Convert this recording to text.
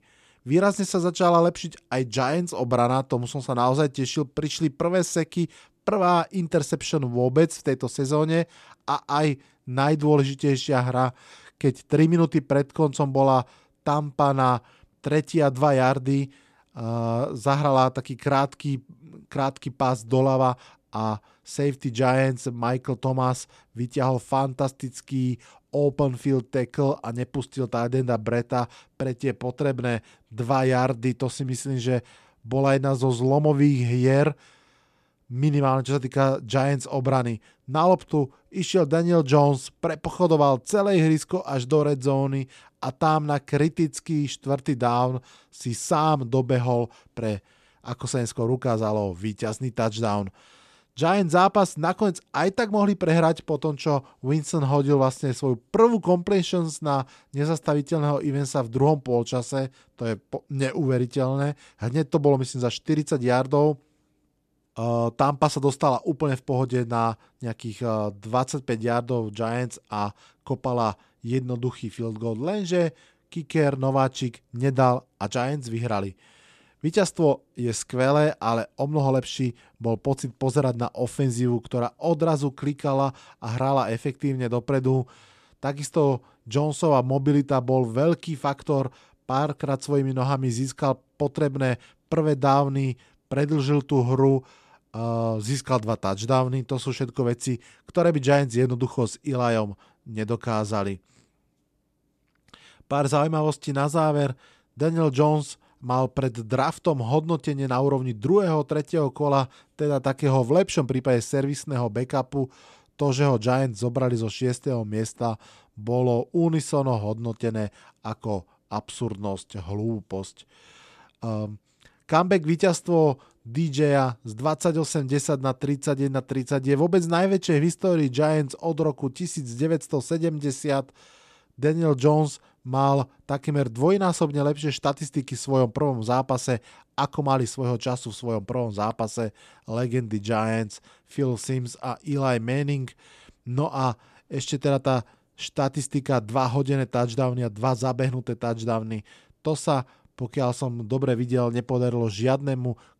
Výrazne sa začala lepšiť aj Giants obrana, tomu som sa naozaj tešil. Prišli prvé seky, prvá interception vôbec v tejto sezóne a aj najdôležitejšia hra, keď 3 minúty pred koncom bola Tampa na 3. a 2. jardy, zahrala taký krátky, krátky, pás doľava a Safety Giants Michael Thomas vyťahol fantastický open field tackle a nepustil tá Edenda Breta pre tie potrebné 2 yardy. To si myslím, že bola jedna zo zlomových hier, minimálne čo sa týka Giants obrany. Na loptu išiel Daniel Jones, prepochodoval celé ihrisko až do red zóny a tam na kritický štvrtý down si sám dobehol pre, ako sa neskôr ukázalo, víťazný touchdown. Giant zápas nakoniec aj tak mohli prehrať po tom, čo Winston hodil vlastne svoju prvú completions na nezastaviteľného Evansa v druhom polčase, To je po- neuveriteľné. Hneď to bolo myslím za 40 yardov. E, Tampa sa dostala úplne v pohode na nejakých e, 25 yardov Giants a kopala jednoduchý field goal. Lenže kicker Nováčik nedal a Giants vyhrali Výťazstvo je skvelé, ale o mnoho lepší bol pocit pozerať na ofenzívu, ktorá odrazu klikala a hrála efektívne dopredu. Takisto Jonesova mobilita bol veľký faktor. Párkrát svojimi nohami získal potrebné prvé dávny, predlžil tú hru, získal dva touchdowny. To sú všetko veci, ktoré by Giants jednoducho s Ilajom nedokázali. Pár zaujímavostí na záver. Daniel Jones mal pred draftom hodnotenie na úrovni druhého, 3. kola, teda takého v lepšom prípade servisného backupu. To, že ho Giants zobrali zo 6. miesta, bolo unisono hodnotené ako absurdnosť, hlúposť. Um, comeback víťazstvo dj z 28.10 na 31.30 na 30 je vôbec najväčšej v histórii Giants od roku 1970. Daniel Jones mal takmer dvojnásobne lepšie štatistiky v svojom prvom zápase, ako mali svojho času v svojom prvom zápase Legendy Giants, Phil Sims a Eli Manning. No a ešte teda tá štatistika 2 hodené touchdowny a 2 zabehnuté touchdowny. To sa, pokiaľ som dobre videl, nepodarilo žiadnemu